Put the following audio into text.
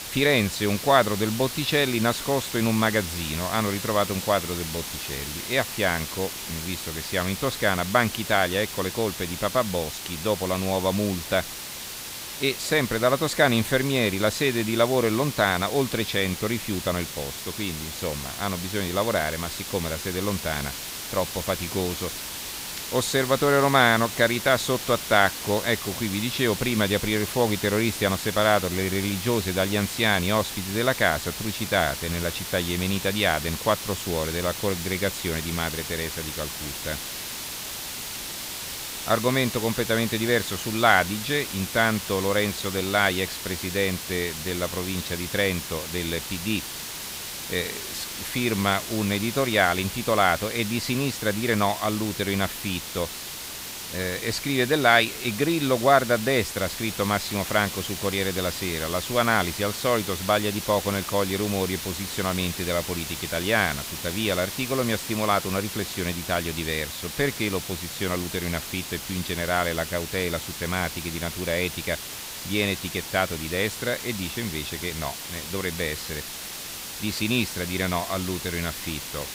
Firenze, un quadro del Botticelli nascosto in un magazzino. Hanno ritrovato un quadro del Botticelli e a fianco, visto che siamo in Toscana, Banca Italia, ecco le colpe di Papa Boschi dopo la nuova multa. E sempre dalla Toscana infermieri, la sede di lavoro è lontana, oltre 100 rifiutano il posto. Quindi, insomma, hanno bisogno di lavorare, ma siccome la sede è lontana, troppo faticoso. Osservatore romano, carità sotto attacco. Ecco qui, vi dicevo: prima di aprire il fuoco, i terroristi hanno separato le religiose dagli anziani ospiti della casa, trucitate nella città yemenita di Aden, quattro suore della congregazione di Madre Teresa di Calcutta argomento completamente diverso sull'Adige, intanto Lorenzo dell'Ai, ex presidente della provincia di Trento del Pd, eh, firma un editoriale intitolato e di sinistra dire no all'utero in affitto e scrive dell'AI e Grillo guarda a destra, ha scritto Massimo Franco su Corriere della Sera. La sua analisi, al solito, sbaglia di poco nel cogliere rumori e posizionamenti della politica italiana. Tuttavia l'articolo mi ha stimolato una riflessione di taglio diverso. Perché l'opposizione all'utero in affitto e più in generale la cautela su tematiche di natura etica viene etichettato di destra e dice invece che no, eh, dovrebbe essere di sinistra dire no all'utero in affitto,